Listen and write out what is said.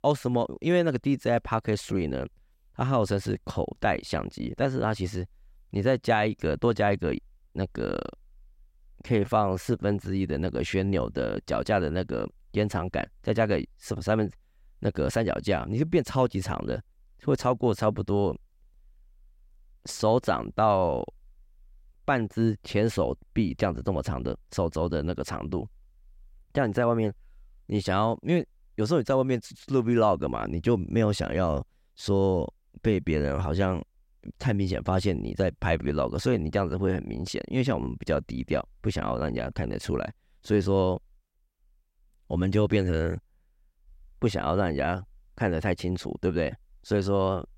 Osmo，因为那个 DJI Pocket Three 呢，它号称是口袋相机，但是它其实。你再加一个多加一个那个可以放四分之一的那个旋钮的脚架的那个延长杆，再加个什么三分，那个三脚架，你就变超级长的，会超过差不多手掌到半只前手臂这样子这么长的手肘的那个长度。这样你在外面，你想要，因为有时候你在外面录 Vlog 嘛，你就没有想要说被别人好像。太明显，发现你在拍 Vlog，所以你这样子会很明显。因为像我们比较低调，不想要让人家看得出来，所以说我们就变成不想要让人家看得太清楚，对不对？所以说